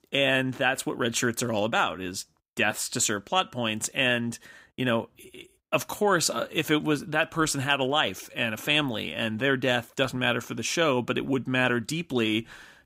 and that's what red shirts are all about is deaths to serve plot points and you know of course if it was that person had a life and a family and their death doesn't matter for the show but it would matter deeply